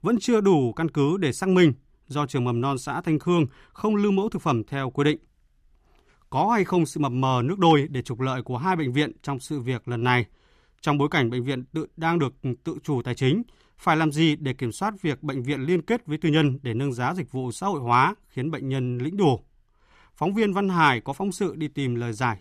vẫn chưa đủ căn cứ để xác minh do trường mầm non xã Thanh Khương không lưu mẫu thực phẩm theo quy định. Có hay không sự mập mờ nước đôi để trục lợi của hai bệnh viện trong sự việc lần này? Trong bối cảnh bệnh viện tự đang được tự chủ tài chính, phải làm gì để kiểm soát việc bệnh viện liên kết với tư nhân để nâng giá dịch vụ xã hội hóa khiến bệnh nhân lĩnh đủ? Phóng viên Văn Hải có phóng sự đi tìm lời giải